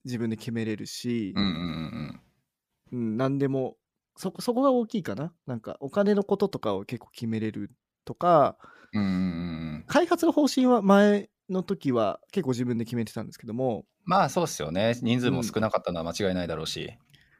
自分で決めれるし、うんうんうんうん、何でもそ,そこが大きいかな,なんかお金のこととかを結構決めれるとか、うんうん、開発の方針は前の時は結構自分で決めてたんですけどもまあそうですよね人数も少なかったのは間違いないだろうし